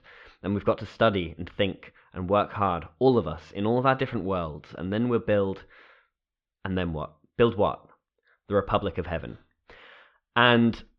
And we've got to study and think and work hard, all of us, in all of our different worlds. And then we'll build. And then what? Build what? The Republic of Heaven. And.